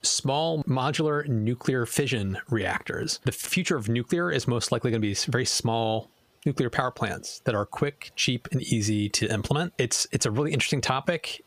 small modular nuclear fission reactors. The future of nuclear is most likely going to be very small nuclear power plants that are quick, cheap, and easy to implement. It's, it's a really interesting topic